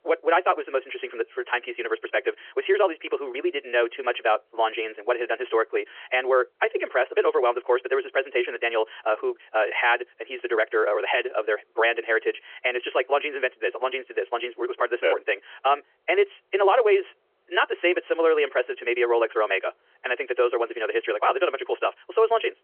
what what I thought was the most interesting from the for timepiece universe perspective was here's all these people who really didn't know too much about Longines and what it had done historically, and were I think impressed, a bit overwhelmed, of course, but there was this presentation that Daniel uh, Hoog uh, had, and he's the director uh, or the head of their brand and heritage, and it's just like, Longines invented this, Longines did this, Longines was part of this important yeah. thing. Um, and it's, in a lot of ways, not the same but similarly impressive to maybe a Rolex or Omega. And I think that those are ones, if you know the history, like, wow, they've done a bunch of cool stuff. Well, so has Longines.